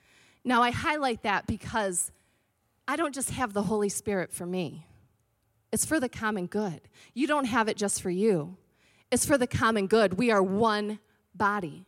Now I highlight that because I don't just have the Holy Spirit for me, it's for the common good. You don't have it just for you, it's for the common good. We are one body.